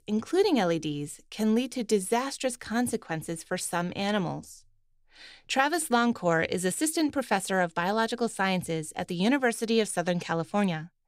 including LEDs, can lead to disastrous consequences for some animals. Travis Longcore is Assistant Professor of Biological Sciences at the University of Southern California.